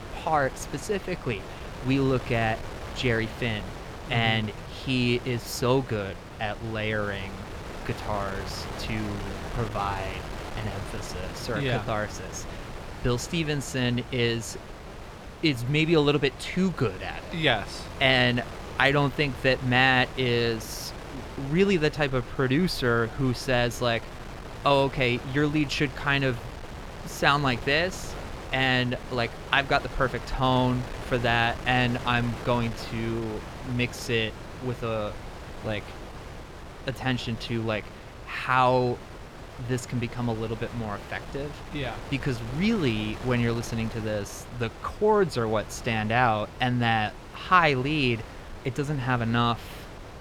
part specifically. We look at Jerry Finn, Mm -hmm. and he is so good at layering guitars to provide an emphasis or a yeah. catharsis. Bill Stevenson is is maybe a little bit too good at it. Yes. And I don't think that Matt is really the type of producer who says like, "Oh, okay, your lead should kind of sound like this and like I've got the perfect tone for that and I'm going to mix it with a like attention to like how this can become a little bit more effective yeah because really when you're listening to this the chords are what stand out and that high lead it doesn't have enough